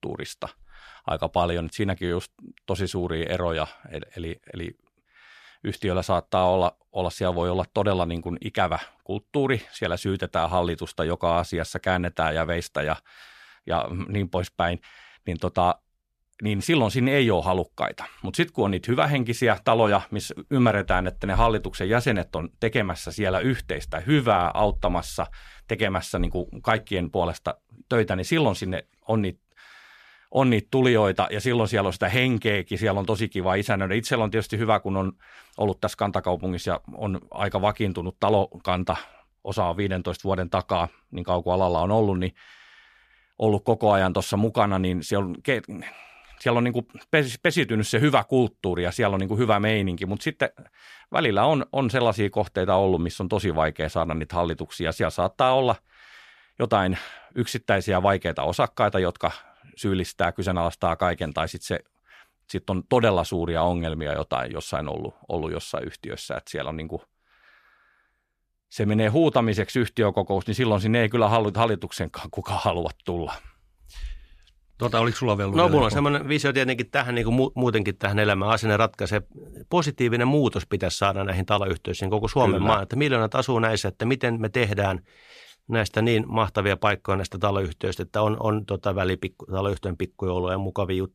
aika paljon, Et siinäkin on just tosi suuria eroja, eli, eli yhtiöllä saattaa olla, olla siellä voi olla todella niin kuin, ikävä kulttuuri, siellä syytetään hallitusta joka asiassa, käännetään ja veistä ja, ja niin poispäin, niin, tota, niin silloin sinne ei ole halukkaita. Mutta sitten kun on niitä hyvähenkisiä taloja, missä ymmärretään, että ne hallituksen jäsenet on tekemässä siellä yhteistä hyvää, auttamassa, tekemässä niin kuin kaikkien puolesta töitä, niin silloin sinne on niitä on niitä tulijoita ja silloin siellä on sitä henkeäkin. Siellä on tosi kiva isännöinti. Itse on tietysti hyvä, kun on ollut tässä kantakaupungissa ja on aika vakiintunut talokanta osaa 15 vuoden takaa, niin kauan alalla on ollut, niin ollut koko ajan tuossa mukana. niin Siellä, siellä on niinku pesitynyt se hyvä kulttuuri ja siellä on niinku hyvä meininki. Mutta sitten välillä on, on sellaisia kohteita ollut, missä on tosi vaikea saada niitä hallituksia. Siellä saattaa olla jotain yksittäisiä vaikeita osakkaita, jotka syyllistää, kyseenalaistaa kaiken tai sitten sit on todella suuria ongelmia jotain jossain ollut, ollut jossain yhtiössä, että siellä on niin kuin, se menee huutamiseksi yhtiökokous, niin silloin sinne ei kyllä hallituksenkaan kuka halua tulla. Tuota, oliko sulla vielä no, vielä, no on kun... sellainen visio tietenkin tähän, niin kuin mu- muutenkin tähän elämään asenne ratkaise Positiivinen muutos pitäisi saada näihin taloyhtiöihin koko Suomen Kymmellä. maan, että miljoonat asuu näissä, että miten me tehdään, näistä niin mahtavia paikkoja näistä taloyhtiöistä, että on, on tota välipikku, taloyhtiön pikkujouluja ja mukavia